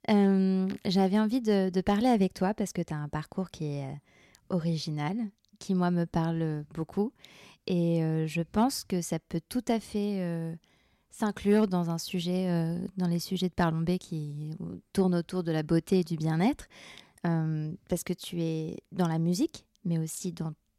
Euh, j'avais envie de, de parler avec toi parce que tu as un parcours qui est original, qui moi me parle beaucoup, et euh, je pense que ça peut tout à fait euh, s'inclure dans un sujet, euh, dans les sujets de parlombé qui tournent autour de la beauté et du bien-être, euh, parce que tu es dans la musique, mais aussi dans